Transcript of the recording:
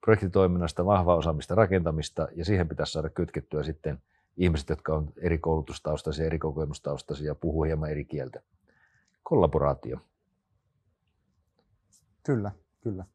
projektitoiminnasta, vahvaa osaamista, rakentamista ja siihen pitäisi saada kytkettyä sitten ihmiset, jotka on eri koulutustaustaisia, eri kokemustaustaisia ja puhuu hieman eri kieltä. Kollaboraatio. Kyllä, kyllä.